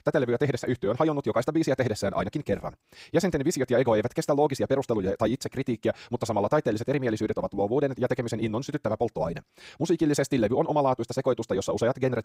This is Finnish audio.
Tätä levyä tehdessä yhtyö on hajonnut jokaista biisiä tehdessään ainakin kerran. Jäsenten visiot ja ego eivät kestä loogisia perusteluja tai itse kritiikkiä, mutta samalla taiteelliset erimielisyydet ovat luovuuden ja tekemisen innon sytyttävä polttoaine. Musiikillisesti levy on omalaatuista sekoitusta, jossa useat